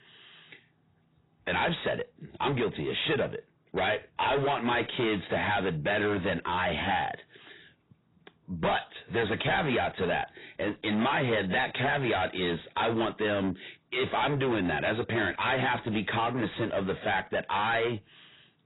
And I've said it. I'm guilty as shit of it. Right? I want my kids to have it better than I had. But there's a caveat to that. And in my head, that caveat is I want them, if I'm doing that as a parent, I have to be cognizant of the fact that I